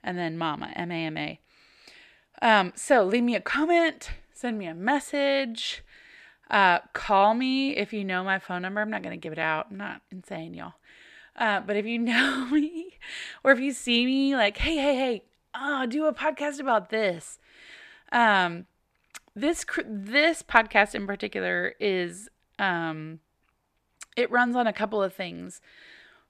and then mama M A M A. Um, so leave me a comment, send me a message, uh, call me if you know my phone number, I'm not going to give it out. I'm not insane y'all. Uh, but if you know me or if you see me like, Hey, Hey, Hey, uh, oh, do a podcast about this. Um, this this podcast in particular is um, it runs on a couple of things.